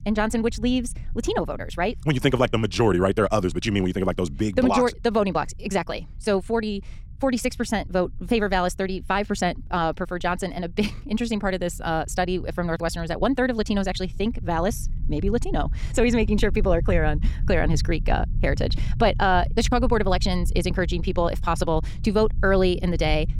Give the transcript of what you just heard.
and johnson which leaves latino voters right when you think of like the majority right there are others but you mean when you think of like those big the blocks? the the voting blocks exactly so 40, 46% vote favor vallis 35% uh, prefer johnson and a big interesting part of this uh, study from northwestern was that one third of latinos actually think vallis may be latino so he's making sure people are clear on clear on his greek uh, heritage but uh, the Chicago Board of Elections is encouraging people if possible to vote early in the day